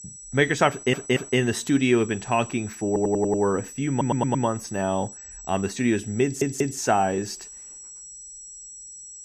Microsoft and the studio have been talking for a few months now. Um, the studio is mid-sized.